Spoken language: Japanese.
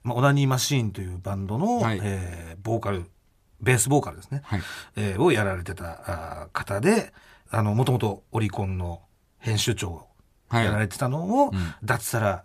まあ、オダニーマシーンというバンドの、はいえー、ボーカル、ベースボーカルですね。はい。えー、をやられてた方で、あの、もともとオリコンの編集長をやられてたのを脱サラ